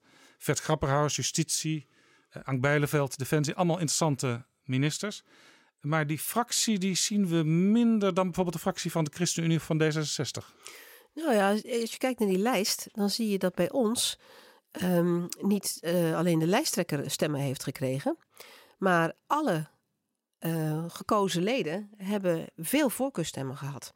Vet Grapperhaus, Justitie, uh, Ank Bijlenveld, Defensie, allemaal interessante ministers. Maar die fractie die zien we minder dan bijvoorbeeld de fractie van de ChristenUnie van d 66 nou ja, als je kijkt naar die lijst, dan zie je dat bij ons um, niet uh, alleen de lijsttrekker stemmen heeft gekregen, maar alle uh, gekozen leden hebben veel voorkeurstemmen gehad,